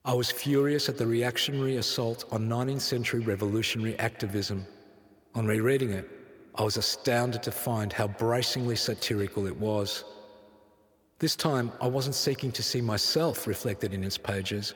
I was furious at the reactionary assault on 19th century revolutionary activism. On rereading it, I was astounded to find how bracingly satirical it was. This time, I wasn't seeking to see myself reflected in its pages,